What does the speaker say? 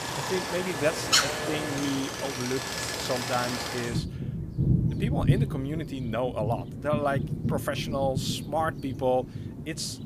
I think maybe that's a thing we overlook sometimes is the people in the community know a lot they're like professional smart people it's